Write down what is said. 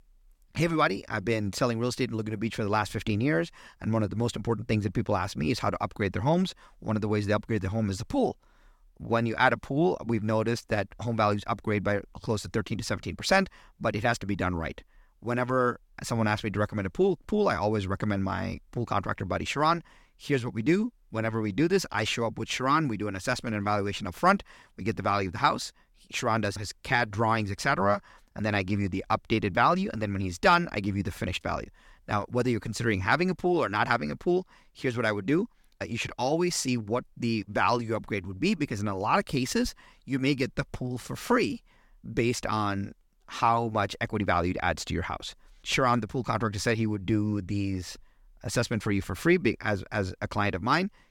Hey, everybody, I've been selling real estate in Laguna Beach for the last 15 years, and one of the most important things that people ask me is how to upgrade their homes. One of the ways they upgrade their home is the pool. When you add a pool, we've noticed that home values upgrade by close to 13 to 17%, but it has to be done right. Whenever someone asks me to recommend a pool, pool, I always recommend my pool contractor buddy, Sharon. Here's what we do. Whenever we do this, I show up with Sharon. We do an assessment and evaluation up front. We get the value of the house. Sharon does his CAD drawings, etc. And then I give you the updated value. And then when he's done, I give you the finished value. Now, whether you're considering having a pool or not having a pool, here's what I would do. You should always see what the value upgrade would be because in a lot of cases, you may get the pool for free based on how much equity value it adds to your house. Sharon, the pool contractor said he would do these assessment for you for free as, as a client of mine.